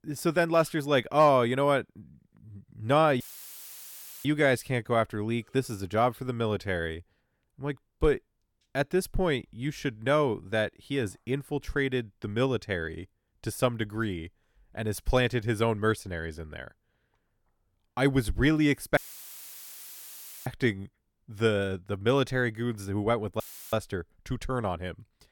so then Lester's like, oh, you know what? Nah, you guys can't go after Leek. This is a job for the military. I'm like, but at this point, you should know that he has infiltrated the military to some degree. And has planted his own mercenaries in there. I was really expecting the the military goons who went with Lester to turn on him,